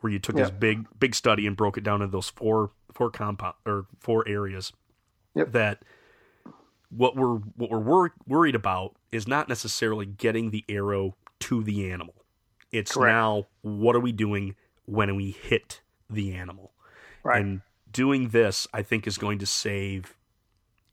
you took yeah. this big big study and broke it down into those four four compo- or four areas yep. that what we're what we're wor- worried about is not necessarily getting the arrow to the animal it's Correct. now what are we doing when we hit the animal right. and doing this I think is going to save